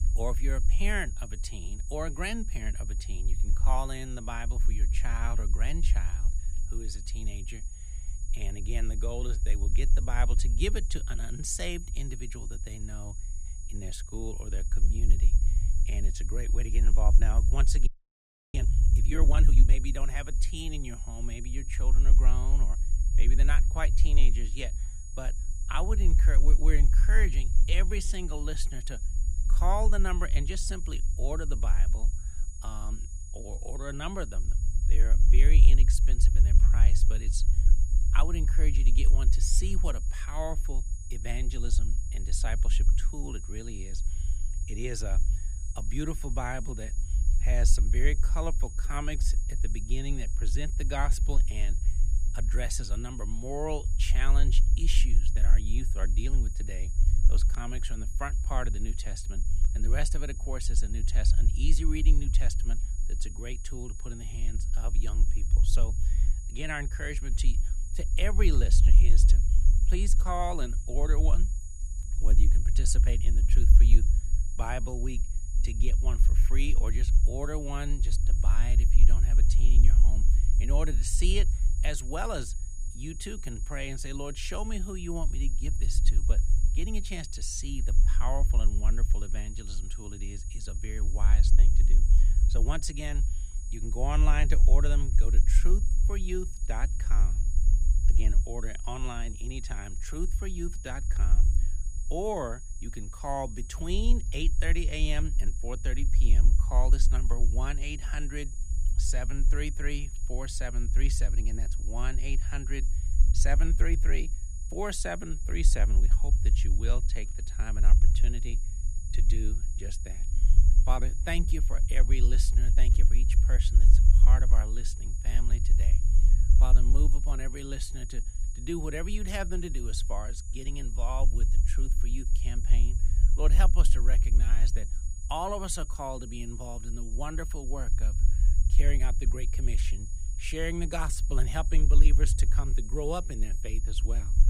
Or if you're a parent of a teen or a grandparent of a teen, you can call in the Bible for your child or grandchild who is a teenager. And again, the goal is they will get the Bible to give it to an unsaved individual that they know in their school or their community. And it's a great way to get involved. Now, once again, if you're one who you maybe don't have a teen in your home, maybe your children are grown or Maybe they're not quite teenagers yet, but I would encourage—we're encouraging every single listener to call the number and just simply order the Bible, um, or order a number of them. They're very inexpensive in their price, but it's—I would encourage you to get one to see what a powerful evangelism and discipleship tool it really is. It is a a beautiful Bible that has some very colorful comics at the beginning that present the gospel and addresses a number of moral challenge issues that our youth are dealing with today those comics are in the front part of the new testament and the rest of it of course is a new test an easy reading new testament that's a great tool to put in the hands of young people so again our encouragement to, to every listener is to please call and order one whether you can participate in the truth for youth bible week to get one for free or just order one, just to buy it if you don't have a teen in your home. In order to see it, as well as you too can pray and say, Lord, show me who you want me to give this to. But getting a chance to see the powerful and wonderful evangelism tool it is, is a very wise thing to do. So once again, you can go online to order them. Go to truthforyouth.com. Again, order online anytime. Truthforyouth.com or you can call between 830 a.m and 430 p.m call this number 1-800-733-4737 again that's 1-800-733-4737 we hope that you will take the time and opportunity to do just that. father thank you for every listener thank you for each person that's a part of our listening family today father move upon every listener to to do whatever you'd have them to do as far as getting involved with the truth for youth campaign. Lord, help us to recognize that all of us are called to be involved in the wonderful work of carrying out the great commission, sharing the gospel and helping believers to come to grow up in their faith as well.